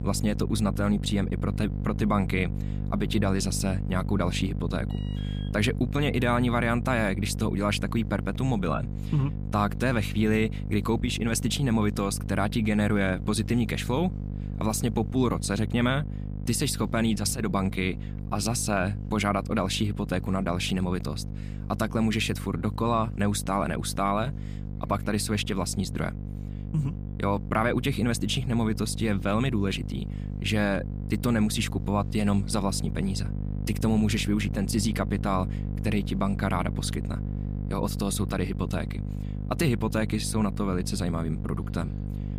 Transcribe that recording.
vlastně je to uznatelný příjem i pro ty, pro ty banky, aby ti dali zase nějakou další hypotéku. Takže úplně ideální varianta je, když z toho uděláš takový perpetu mobile, mm-hmm. tak té ve chvíli, kdy koupíš investiční nemovitost, která ti generuje pozitivní cash flow, a vlastně po půl roce, řekněme, ty jsi schopen jít zase do banky a zase požádat o další hypotéku na další nemovitost. A takhle můžeš jet furt dokola neustále, neustále a pak tady jsou ještě vlastní zdroje. Uhum. Jo, právě u těch investičních nemovitostí je velmi důležitý, že ty to nemusíš kupovat jenom za vlastní peníze. Ty k tomu můžeš využít ten cizí kapitál, který ti banka ráda poskytne. Jo, od toho jsou tady hypotéky. A ty hypotéky jsou na to velice zajímavým produktem.